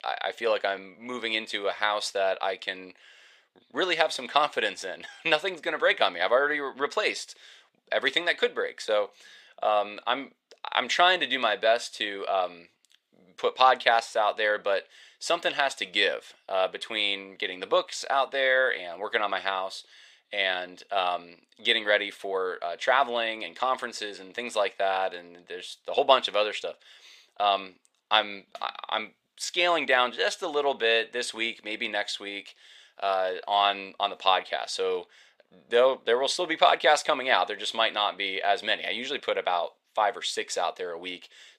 I feel like I'm moving into a house that I can really have some confidence in nothing's gonna break on me. I've already re- replaced everything that could break so um, I'm I'm trying to do my best to um, put podcasts out there, but something has to give uh, between getting the books out there and working on my house and um, getting ready for uh, traveling and conferences and things like that. And there's a the whole bunch of other stuff. Um, I'm I'm scaling down just a little bit this week, maybe next week uh, on on the podcast. So there will still be podcasts coming out. there just might not be as many. i usually put about five or six out there a week.